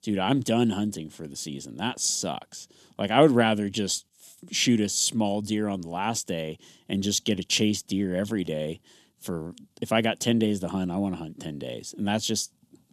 dude, I'm done hunting for the season. That sucks. Like I would rather just shoot a small deer on the last day and just get a chase deer every day. For if I got ten days to hunt, I want to hunt ten days, and that's just